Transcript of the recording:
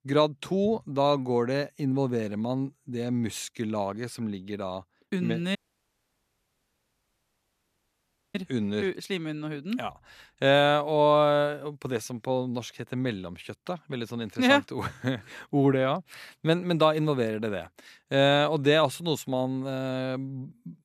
Grad to, da går det involverer man det muskellaget som ligger da under, under slimhinnen og huden? Ja. Eh, og, og på det som på norsk heter 'mellomkjøttet'. Veldig sånn interessant ja. ord, ord, det ja. Men, men da involverer det det. Eh, og det er altså noe som man